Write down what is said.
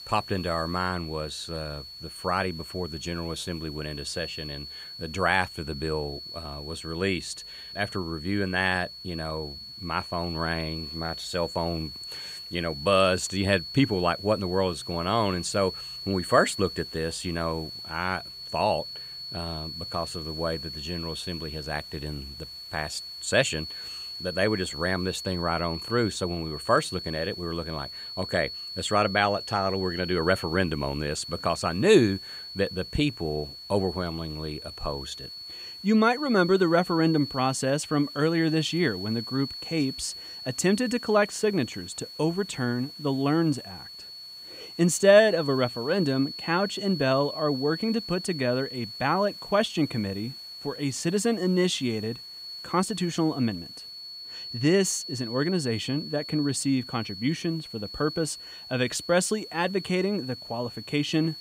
popped into our mind was uh, the Friday before the General Assembly went into session, and the draft of the bill uh, was released. After reviewing that, you know. My phone rang, my cell phone, you know, buzzed. You had people like, what in the world is going on? And so when we first looked at this, you know, I thought uh, because of the way that the General Assembly has acted in the past session that they would just ram this thing right on through. So when we were first looking at it, we were looking like, okay, let's write a ballot title. We're going to do a referendum on this because I knew that the people overwhelmingly opposed it. You might remember the referendum process from earlier this year when the group CAPES attempted to collect signatures to overturn the LEARNS Act. Instead of a referendum, Couch and Bell are working to put together a ballot question committee for a citizen initiated constitutional amendment. This is an organization that can receive contributions for the purpose of expressly advocating the qualification.